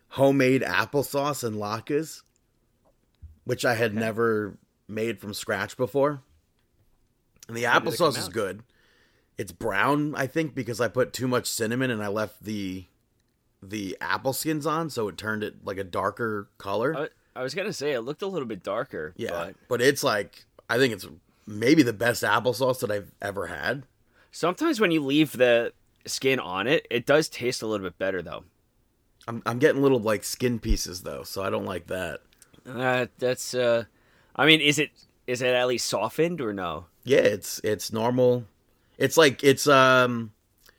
homemade applesauce and latkes which i had okay. never Made from scratch before, and the applesauce is good. It's brown, I think, because I put too much cinnamon and I left the the apple skins on, so it turned it like a darker color. I, I was gonna say it looked a little bit darker. Yeah, but, but it's like I think it's maybe the best applesauce that I've ever had. Sometimes when you leave the skin on it, it does taste a little bit better, though. I'm I'm getting little like skin pieces though, so I don't like that. That uh, that's uh. I mean, is it is it at least softened or no? Yeah, it's it's normal. It's like it's um